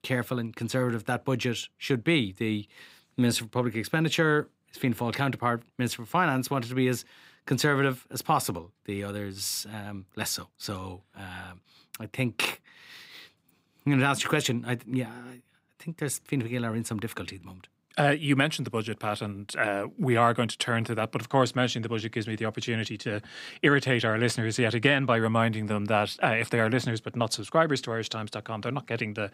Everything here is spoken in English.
careful and conservative that budget should be the minister for public expenditure his Fianna Fáil counterpart minister for finance wanted to be as conservative as possible the others um, less so so um, i think i'm you going know, to ask your question i yeah i think there's Fianna Fáil are in some difficulty at the moment uh, you mentioned the budget, Pat, and uh, we are going to turn to that. But of course, mentioning the budget gives me the opportunity to irritate our listeners yet again by reminding them that uh, if they are listeners but not subscribers to Times.com, they're not getting the